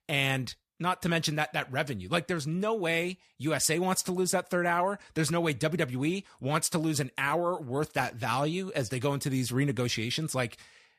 and. Not to mention that that revenue, like, there's no way USA wants to lose that third hour. There's no way WWE wants to lose an hour worth that value as they go into these renegotiations. Like,